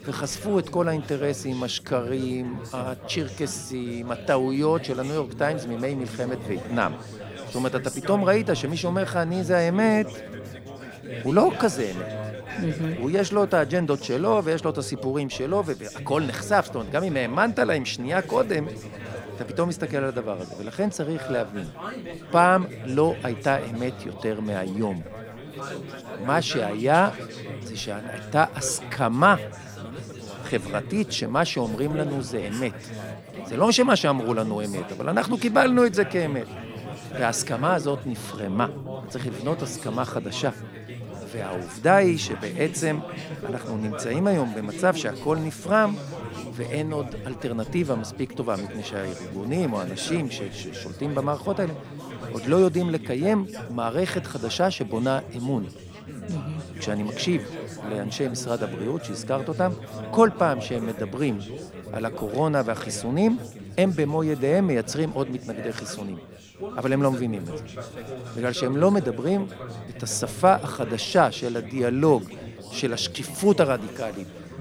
וחשפו את כל האינטרסים, השקרים, הצ'ירקסים, הטעויות של הניו יורק טיימס מימי מלחמת וייטנאם. זאת אומרת, אתה פתאום ראית שמי שאומר לך, אני זה האמת, הוא לא כזה אמת. Mm-hmm. הוא, יש לו את האג'נדות שלו, ויש לו את הסיפורים שלו, והכול נחשף. זאת אומרת, גם אם האמנת להם שנייה קודם, אתה פתאום מסתכל על הדבר הזה. ולכן צריך להבין. פעם לא הייתה אמת יותר מהיום. מה שהיה זה שהייתה הסכמה חברתית שמה שאומרים לנו זה אמת. זה לא שמה שאמרו לנו אמת, אבל אנחנו קיבלנו את זה כאמת. וההסכמה הזאת נפרמה, וצריך לבנות הסכמה חדשה. והעובדה היא שבעצם אנחנו נמצאים היום במצב שהכל נפרם, ואין עוד אלטרנטיבה מספיק טובה, מפני שהארגונים או אנשים ששולטים במערכות האלה, עוד לא יודעים לקיים מערכת חדשה שבונה אמון. Mm-hmm. כשאני מקשיב לאנשי משרד הבריאות, שהזכרת אותם, כל פעם שהם מדברים על הקורונה והחיסונים, הם במו ידיהם מייצרים עוד מתנגדי חיסונים. אבל הם לא מבינים את זה. בגלל שהם לא מדברים את השפה החדשה של הדיאלוג, של השקיפות הרדיקלית,